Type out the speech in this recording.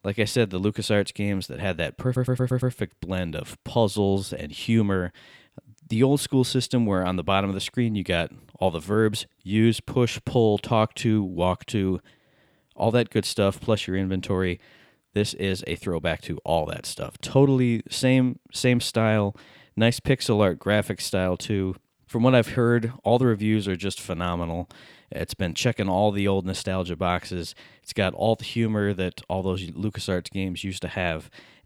like I said the LucasArts games that had that perfect blend of puzzles and humor, the old school system where on the bottom of the screen you got all the verbs, use, push, pull, talk to, walk to, all that good stuff plus your inventory. This is a throwback to all that stuff. Totally same same style, nice pixel art graphic style too. From what I've heard, all the reviews are just phenomenal. It's been checking all the old nostalgia boxes. It's got all the humor that all those LucasArts games used to have.